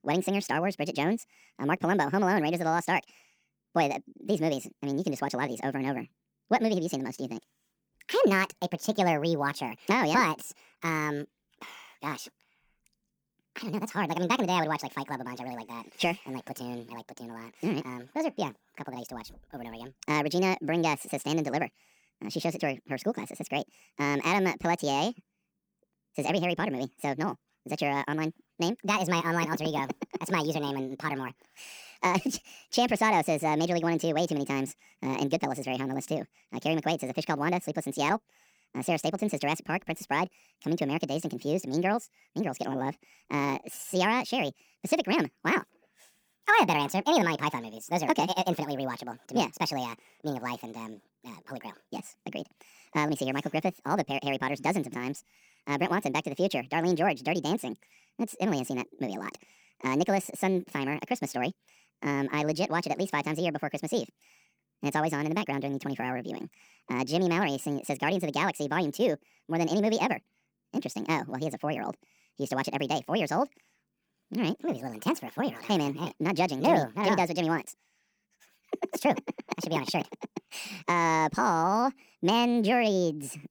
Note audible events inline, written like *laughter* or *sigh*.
Wedding Singer, Star Wars, Bridget Jones, uh, Mark Palumbo, Home Alone, Raiders of the Lost Ark. Boy, the, these movies, I mean, you can just watch a lot of these over and over. What movie have you seen the most, do you think? I am not a particular rewatcher. Oh yeah. But um gosh. I don't know. That's hard. Like I mean, back in the day I would watch like Fight Club a bunch. I really like that. Sure. And like Platoon. I like Platoon a lot. All right. Um those are yeah, a couple that I used to watch over and over again. Uh Regina Bringus says stand and deliver. Uh, she shows it to her, her school classes. That's great. Um Adam Pelletier. Says every Harry Potter movie. So, Noel, is that your uh, online name? That is my online alter ego. *laughs* That's my username and Pottermore. Uh, Ch- Champ Rosado says uh, Major League One and Two way too many times. Uh, and Goodfellas is very high on the list, too. Uh, Carrie McQuaid says A Fish Called Wanda, Sleepless in Seattle. Uh, Sarah Stapleton says Jurassic Park, Princess Bride, Coming to America Dazed and Confused. Mean Girls? Mean Girls getting a lot of love. Uh, Sierra Sherry. Pacific Rim. Wow. Oh, I have a better answer. Any of the Monty Python movies. Those are okay. I- infinitely rewatchable to me. Yeah. Especially uh, Meaning of Life and um, uh, Holy Grail. Yes. Agreed. Uh, let me see here. Michael Griffith, All the par- Harry Potters, dozens of times. Uh, Brent Watson, Back to the Future. Darlene George, Dirty Dancing. That's Emily has seen that movie a lot. Uh, Nicholas Sundheimer, A Christmas Story. Um, I legit watch it at least five times a year before Christmas Eve, and it's always on in the background during the 24-hour viewing. Uh, Jimmy Mallory says Guardians of the Galaxy Volume Two more than any movie ever. Interesting. Oh well, he is a four-year-old. He used to watch it every day. Four years old? All right. the movie's a little intense for a four-year-old. Hey man. Hey. Uh, not judging. No. Jimmy, not at Jimmy all. does what Jimmy wants. *laughs* it's true. I should be on a shirt. *laughs* uh Paul, Menjures,